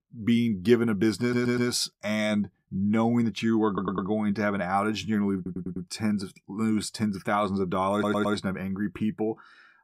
being given a business and knowing that you are going to have an outage and you're going to lose tens of thousands of dollars and have angry people.